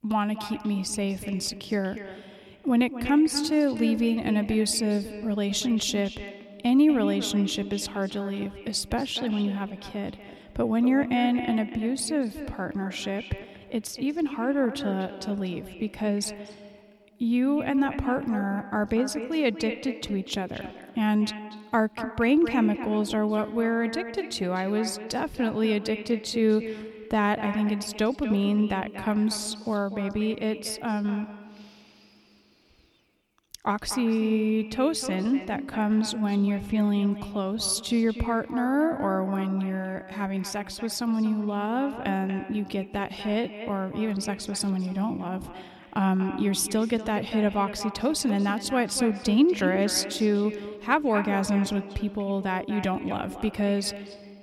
want to keep me safe and secure when it comes to leaving an abusive relationship any relationship is hard to leave especially when you have a kid but when you're in an abusive partnership it's even harder to, to leave because you and that partner are basically addicted to each other and our brain chemicals are what we're addicted to. I was definitely addicted to that. I think it's dopamine that comes, or maybe it's um, oxytocin that comes when you're feeling close to your partner, or when you're having sex with someone you love and you get that hit, or even sex with someone you don't love. Um, you still get that hit of oxytocin. And that's why it's so dangerous to have orgasms with people that you don't love. Because